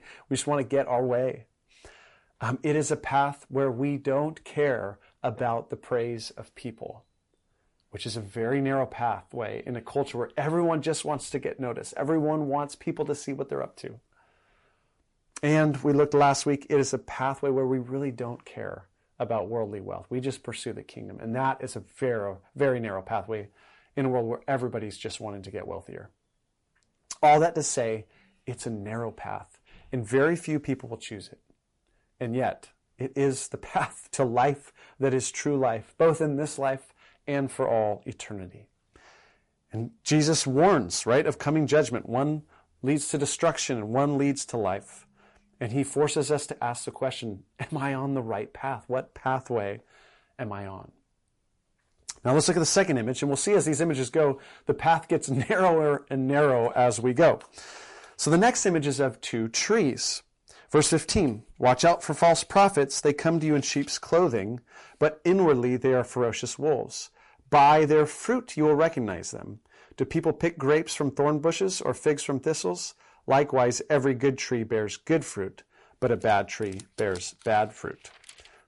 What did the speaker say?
to, just want to get our way. Um, it is a path where we don't care about the praise of people, which is a very narrow pathway in a culture where everyone just wants to get noticed. Everyone wants people to see what they're up to. And we looked last week, it is a pathway where we really don't care. About worldly wealth. We just pursue the kingdom. And that is a very, very narrow pathway in a world where everybody's just wanting to get wealthier. All that to say, it's a narrow path, and very few people will choose it. And yet, it is the path to life that is true life, both in this life and for all eternity. And Jesus warns, right, of coming judgment. One leads to destruction, and one leads to life. And he forces us to ask the question Am I on the right path? What pathway am I on? Now let's look at the second image, and we'll see as these images go, the path gets narrower and narrower as we go. So the next image is of two trees. Verse 15 Watch out for false prophets. They come to you in sheep's clothing, but inwardly they are ferocious wolves. By their fruit you will recognize them. Do people pick grapes from thorn bushes or figs from thistles? likewise every good tree bears good fruit but a bad tree bears bad fruit